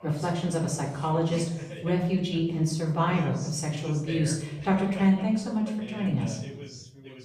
Reflections of a Psychologist, Refugee, and Survivor of Sexual Abuse. Dr. Tran, thanks so much for joining us.